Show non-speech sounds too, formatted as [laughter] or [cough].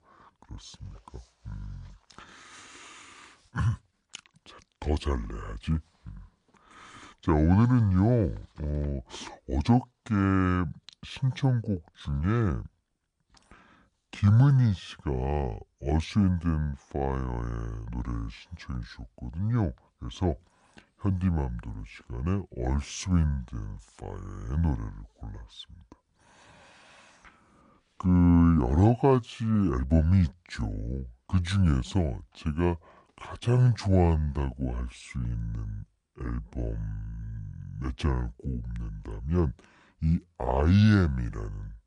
그렇습니까? 음. [laughs] 더잘 내야지. 음. 자, 오늘은요. 어, 저께 신청곡 중에 김은희 씨가 얼스윈덴 파이어의 노래를 신청해 주셨거든요. 그래서 현디맘도의 시간에 얼스윈덴 파이어의 노래를 골랐습니다. 그, 여러 가지 앨범이 있죠. 그 중에서 제가 가장 좋아한다고 할수 있는 앨범 몇 장을 꼽는다면 이 I am 이라는